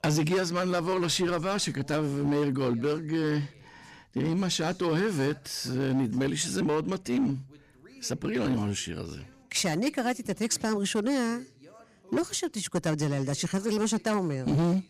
אז הגיע הזמן לעבור לשיר הבא שכתב מאיר גולדברג. תראי, אמא, שאת אוהבת, נדמה לי שזה מאוד מתאים. ספרי לו על השיר הזה. כשאני קראתי את הטקסט פעם ראשונה, לא חשבתי שהוא כותב את זה לילדה, שחייבת את זה למה שאתה אומר.